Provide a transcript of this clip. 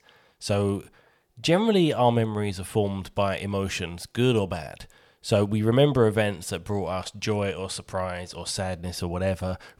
So, generally, our memories are formed by emotions, good or bad. So, we remember events that brought us joy or surprise or sadness or whatever,